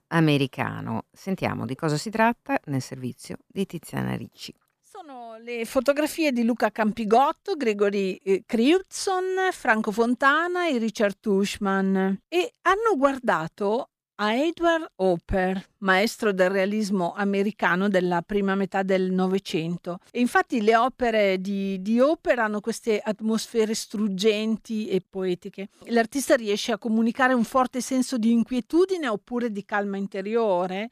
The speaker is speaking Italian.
americano sentiamo di cosa si tratta nel servizio di Tiziana Ricci sono le fotografie di Luca Campigotto Gregory eh, Creutzon Franco Fontana e Richard Tushman e hanno guardato a Edward Hopper maestro del realismo americano della prima metà del Novecento e infatti le opere di, di opera hanno queste atmosfere struggenti e poetiche l'artista riesce a comunicare un forte senso di inquietudine oppure di calma interiore,